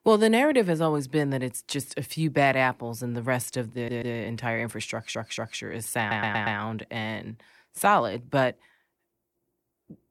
Well, the narrative has always been that it's just a few bad apples, and the rest of the entire infrastructure is sound and solid. But